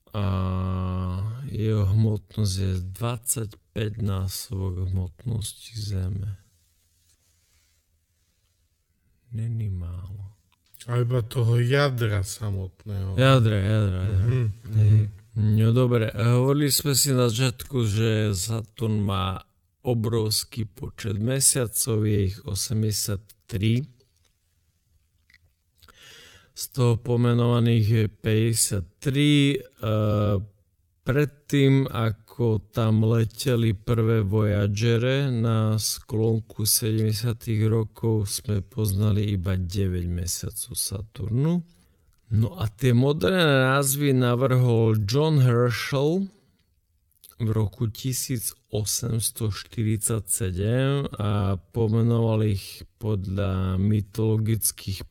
a jeho hmotnosť je 25 násobok hmotnosti Zeme. Není málo. A iba toho jadra samotného. Jadra, jadra, nie. Hmm. Hmm. No dobre, hovorili sme si na začiatku, že Saturn má obrovský počet mesiacov, je ich 83. Z toho pomenovaných je 53. Predtým, ako tam leteli prvé vojažere na sklonku 70. rokov, sme poznali iba 9 mesiacov Saturnu. No a tie moderné názvy navrhol John Herschel v roku 1847 a pomenoval ich podľa mytologických